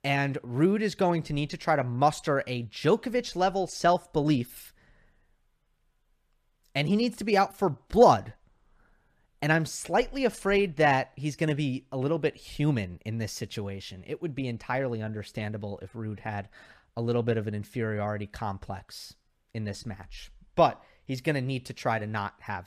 and Rude is going to need to try to muster a Djokovic level self belief and he needs to be out for blood and i'm slightly afraid that he's going to be a little bit human in this situation it would be entirely understandable if rude had a little bit of an inferiority complex in this match but he's going to need to try to not